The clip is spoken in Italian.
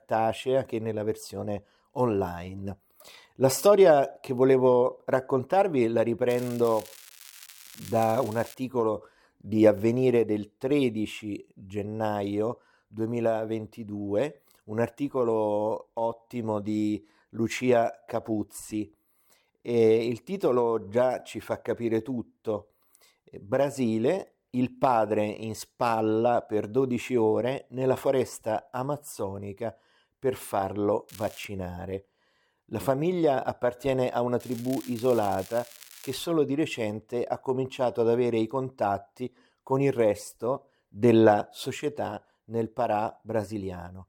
che nella versione online. La storia che volevo raccontarvi la riprendo da un articolo di avvenire del 13 gennaio 2022, un articolo ottimo di Lucia Capuzzi. E il titolo già ci fa capire tutto. Brasile, il padre in spalla per 12 ore nella foresta amazzonica per farlo vaccinare. La famiglia appartiene a una tribù isolata che solo di recente ha cominciato ad avere i contatti con il resto della società nel pará brasiliano.